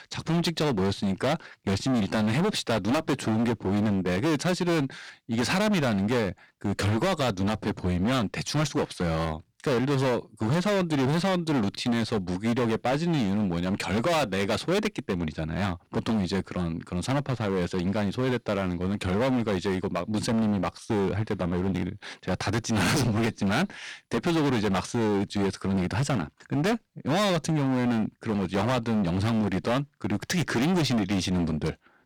작품 을 찍자고 모였으니까 열심히 일단은 해봅시다 눈 눈앞에 좋은 게 보이는데 그 사실은 이게 사람이라는 게그 결과가 눈앞에 보이면 대충 할 수가 없어요 그러니까 예를 들어서 그 회사원들이 회사원들 루틴에서 무기력에 빠지는 이유는 뭐냐면 결과 내가 소외됐기 때문이잖아요 보통 이제 그런, 그런 산업화 사회에서 인간이 소외됐다라는 거는 결과물과 이제 이거 막문 쌤님이 막스 할 때도 아마 이런 얘기를 제가 다 듣진 않아서 모르겠지만 대표적으로 이제 막스 주위에서 그런 얘기도 하잖아 근데 영화 같은 경우에는 그런 거지 영화든 영상물이든 그리고 특히 그림 그신 일이시는 분들